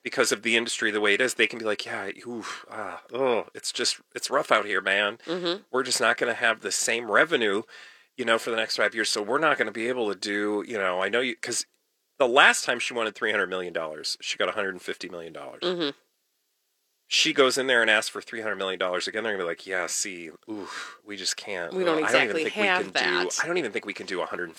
because of the industry the way it is they can be like yeah oof, ah, oh, it's just it's rough out here man mm-hmm. we're just not going to have the same revenue you know for the next five years so we're not going to be able to do you know i know you because the last time she wanted $300 million she got $150 million Mm-hmm she goes in there and asks for $300 million again they're gonna be like yeah see oof, we just can't we don't exactly i don't even think have we can that. do i don't even think we can do